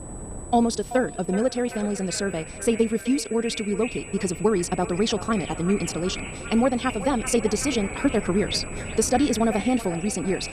Almost a third of the military families in the survey say they refused orders to relocate because of worries about the racial climate at the new installation, and more than half of them say the decision hurt their careers. The study is one of a handful in recent years